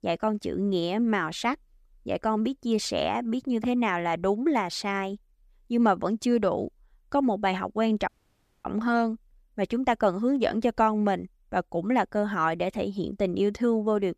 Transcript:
dạy con chữ nghĩa, màu sắc, dạy con biết chia sẻ, biết như thế nào là đúng là sai. Nhưng mà vẫn chưa đủ, có một bài học quan trọng hơn mà chúng ta cần hướng dẫn cho con mình và cũng là cơ hội để thể hiện tình yêu thương vô điều